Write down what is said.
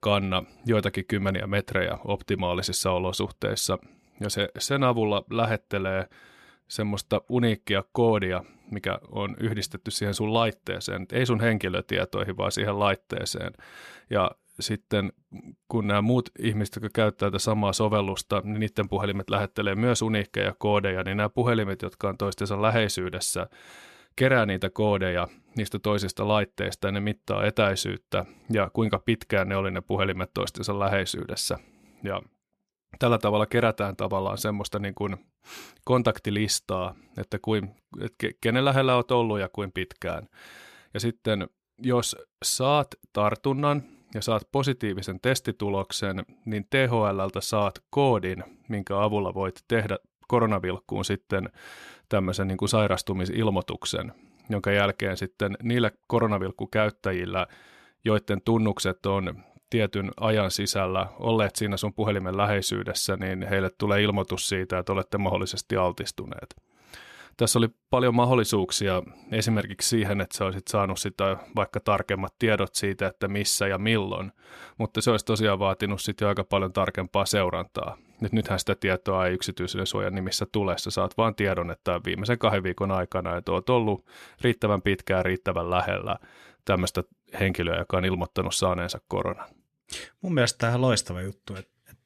kanna joitakin kymmeniä metrejä optimaalisissa olosuhteissa ja se, sen avulla lähettelee semmoista uniikkia koodia, mikä on yhdistetty siihen sun laitteeseen, Et ei sun henkilötietoihin, vaan siihen laitteeseen. Ja sitten kun nämä muut ihmiset, jotka käyttävät tätä samaa sovellusta, niin niiden puhelimet lähettelee myös uniikkeja koodeja, niin nämä puhelimet, jotka on toistensa läheisyydessä, kerää niitä koodeja niistä toisista laitteista ja ne mittaa etäisyyttä ja kuinka pitkään ne oli ne puhelimet toistensa läheisyydessä. Ja tällä tavalla kerätään tavallaan semmoista niin kuin kontaktilistaa, että, kuin, että kenen lähellä olet ollut ja kuin pitkään. Ja sitten jos saat tartunnan ja saat positiivisen testituloksen, niin THLltä saat koodin, minkä avulla voit tehdä koronavilkkuun sitten tämmöisen niin kuin sairastumisilmoituksen, jonka jälkeen sitten niillä koronavilkkukäyttäjillä, joiden tunnukset on tietyn ajan sisällä olleet siinä sun puhelimen läheisyydessä, niin heille tulee ilmoitus siitä, että olette mahdollisesti altistuneet. Tässä oli paljon mahdollisuuksia esimerkiksi siihen, että sä olisit saanut sitä vaikka tarkemmat tiedot siitä, että missä ja milloin, mutta se olisi tosiaan vaatinut sitten aika paljon tarkempaa seurantaa. Nyt, nythän sitä tietoa ei yksityisen suojan nimissä tule, sä saat vaan tiedon, että viimeisen kahden viikon aikana et oot ollut riittävän pitkään riittävän lähellä tämmöistä henkilöä, joka on ilmoittanut saaneensa koronan. Mun mielestä tämä loistava juttu, että